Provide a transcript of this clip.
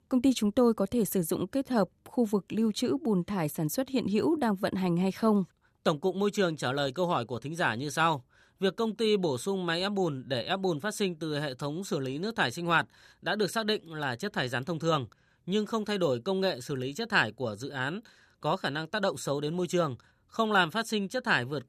công ty chúng tôi có thể sử dụng kết hợp khu vực lưu trữ bùn thải sản xuất hiện hữu đang vận hành hay không? Tổng cục Môi trường trả lời câu hỏi của thính giả như sau: Việc công ty bổ sung máy ép bùn để ép bùn phát sinh từ hệ thống xử lý nước thải sinh hoạt đã được xác định là chất thải rắn thông thường, nhưng không thay đổi công nghệ xử lý chất thải của dự án có khả năng tác động xấu đến môi trường, không làm phát sinh chất thải vượt